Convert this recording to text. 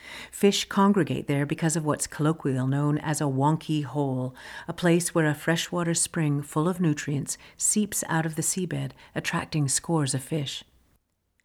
Fish congregate there because of what's colloquial known as a wonky hole, a place where a freshwater spring full of nutrients seeps out of the seabed, attracting scores of fish.